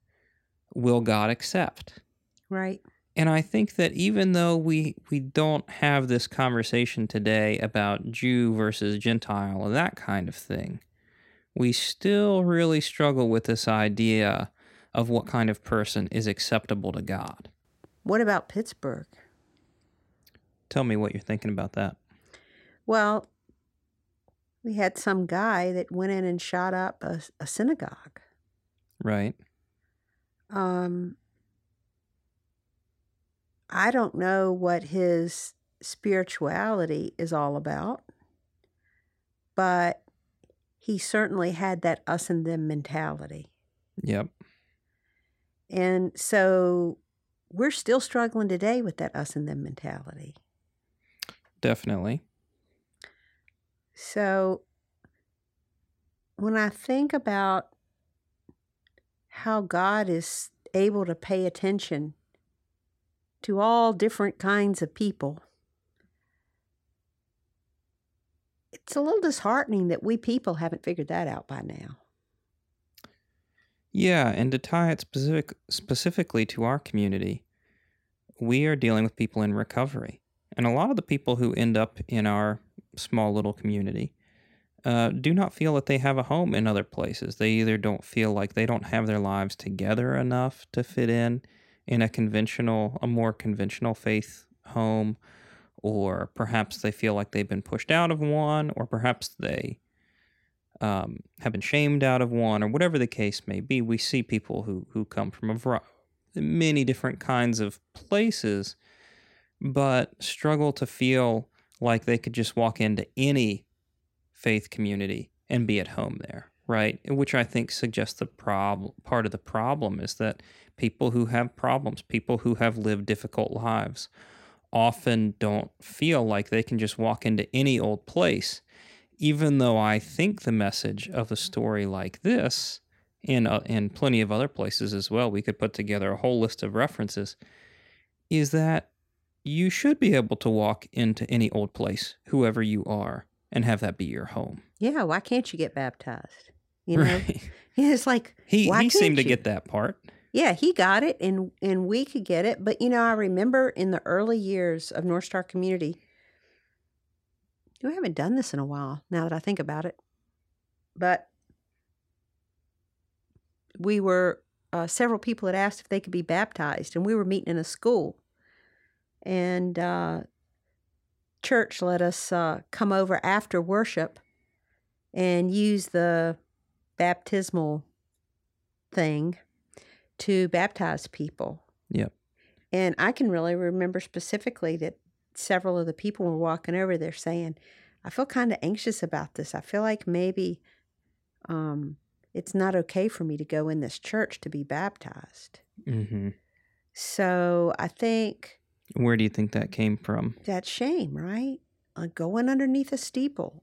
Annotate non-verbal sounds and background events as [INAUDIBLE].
will God accept. Right. And I think that even though we, we don't have this conversation today about Jew versus Gentile or that kind of thing, we still really struggle with this idea of what kind of person is acceptable to God. What about Pittsburgh? Tell me what you're thinking about that. Well, we had some guy that went in and shot up a, a synagogue. Right. Um I don't know what his spirituality is all about, but he certainly had that us and them mentality. Yep. And so we're still struggling today with that us and them mentality. Definitely. So when I think about how God is able to pay attention to all different kinds of people, it's a little disheartening that we people haven't figured that out by now. Yeah, and to tie it specific specifically to our community, we are dealing with people in recovery, and a lot of the people who end up in our small little community uh, do not feel that they have a home in other places. They either don't feel like they don't have their lives together enough to fit in in a conventional, a more conventional faith home, or perhaps they feel like they've been pushed out of one, or perhaps they. Um, have been shamed out of one or whatever the case may be, we see people who, who come from a vr- many different kinds of places but struggle to feel like they could just walk into any faith community and be at home there, right which I think suggests the problem part of the problem is that people who have problems, people who have lived difficult lives often don't feel like they can just walk into any old place. Even though I think the message of a story like this, in in uh, plenty of other places as well, we could put together a whole list of references, is that you should be able to walk into any old place, whoever you are, and have that be your home. Yeah, why can't you get baptized? You know? Right. [LAUGHS] it's like He why he seemed to you? get that part. Yeah, he got it and and we could get it. But you know, I remember in the early years of North Star Community we haven't done this in a while now that I think about it. But we were, uh, several people had asked if they could be baptized, and we were meeting in a school. And uh, church let us uh, come over after worship and use the baptismal thing to baptize people. Yep. And I can really remember specifically that. Several of the people were walking over there saying, I feel kind of anxious about this. I feel like maybe um, it's not okay for me to go in this church to be baptized. Mm-hmm. So I think. Where do you think that came from? That shame, right? Going underneath a steeple,